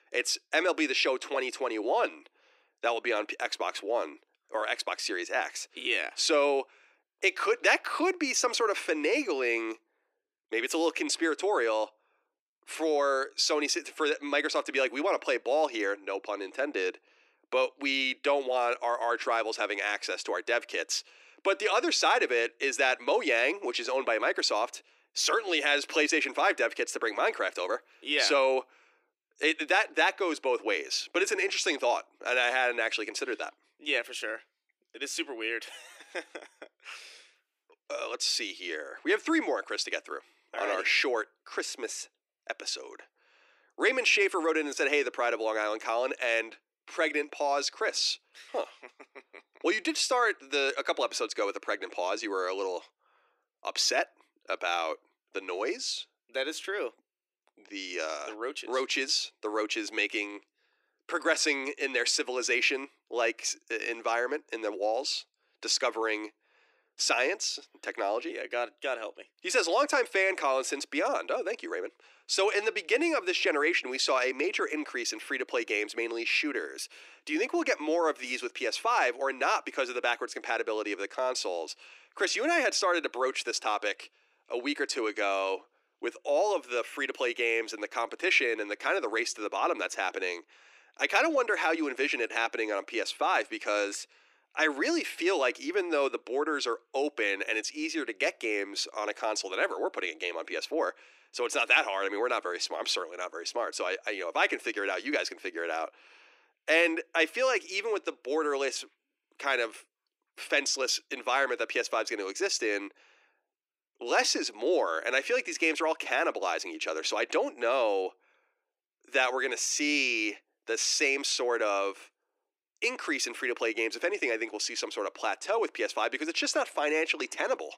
It's MLB The Show 2021. That will be on Xbox One or Xbox Series X. Yeah. So it could that could be some sort of finagling. Maybe it's a little conspiratorial for Sony, for Microsoft to be like, we want to play ball here—no pun intended—but we don't want our, our rivals having access to our dev kits. But the other side of it is that Mojang, which is owned by Microsoft, certainly has PlayStation Five dev kits to bring Minecraft over. Yeah. So it, that that goes both ways. But it's an interesting thought, and I hadn't actually considered that. Yeah, for sure. It is super weird. uh, let's see here. We have three more, Chris, to get through All on right. our short Christmas episode. Raymond Schaefer wrote in and said, hey, the pride of Long Island, Colin and pregnant pause, Chris. Huh. well, you did start the a couple episodes ago with a pregnant pause. You were a little upset about the noise. That is true. The, uh, the roaches. roaches, the roaches making progressing in their civilization like environment in the walls, discovering Science, technology? Yeah, God, God help me. He says, longtime fan, Colin, since beyond. Oh, thank you, Raymond. So, in the beginning of this generation, we saw a major increase in free to play games, mainly shooters. Do you think we'll get more of these with PS5 or not because of the backwards compatibility of the consoles? Chris, you and I had started to broach this topic a week or two ago with all of the free to play games and the competition and the kind of the race to the bottom that's happening. I kind of wonder how you envision it happening on PS5 because i really feel like even though the borders are open and it's easier to get games on a console than ever we're putting a game on ps4 so it's not that hard i mean we're not very smart i'm certainly not very smart so i, I you know if i can figure it out you guys can figure it out and i feel like even with the borderless kind of fenceless environment that ps5 is going to exist in less is more and i feel like these games are all cannibalizing each other so i don't know that we're going to see the same sort of increase in free-to-play games if anything i think we'll see some sort of plateau with ps5 because it's just not financially tenable